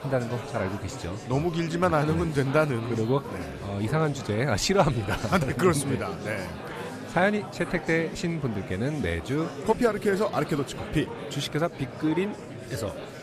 거잘 알고 계시죠? 너무 아, 길지만 아, 않으면 네. 된다는. 그리고 네. 어, 이상한 주제 아, 싫어합니다. 네, 그렇습니다. 네. 사연이 채택되신 분들께는 매주, 커피 아르케에서 아르케도치 커피, 주식회사 빅그린에서,